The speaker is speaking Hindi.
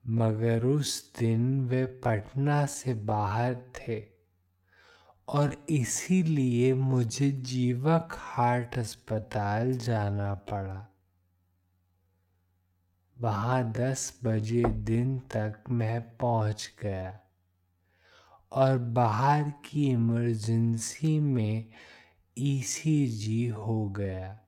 मगर उस दिन वे पटना से बाहर थे और इसीलिए मुझे जीवक हार्ट अस्पताल जाना पड़ा वहाँ दस बजे दिन तक मैं पहुँच गया और बाहर की इमरजेंसी में ई हो गया